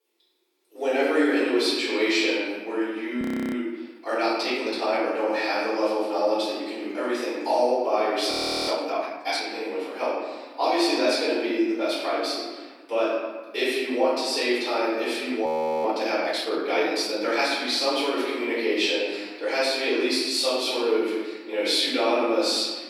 whenever you're into a situation where you are not taking the time or don't have the level of knowledge that you can do everything all by yourself without asking anyone for help. Obviously, that's going to be the best privacy. But if you want to save time, if you want to have expert guidance, then there has to be some sort of communication. There has to be at least some sort of you know pseudonymous